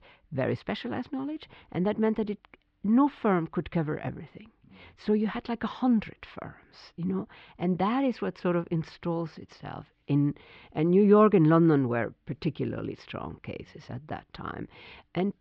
very specialized knowledge, and that meant that it, no firm could cover everything so you had like a hundred firms you know and that is what sort of installs itself in and new york and london were particularly strong cases at that time and